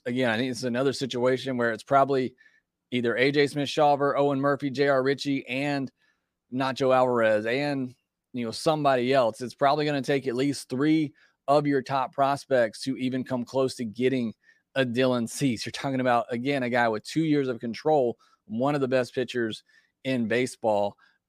again, I think this another situation where it's probably either AJ Smith Shawver, Owen Murphy, JR Ritchie, and Nacho Alvarez, and you know somebody else. It's probably going to take at least three of your top prospects to even come close to getting a Dylan Cease. So you're talking about again a guy with two years of control, one of the best pitchers in baseball.